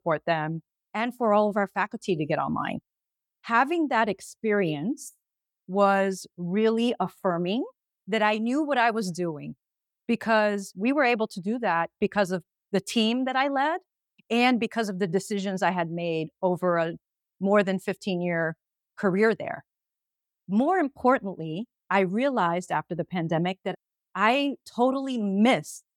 them and for all of our faculty to get online. Having that experience was really affirming that I knew what I was doing. Because we were able to do that because of the team that I led and because of the decisions I had made over a more than 15 year career there. More importantly, I realized after the pandemic that I totally missed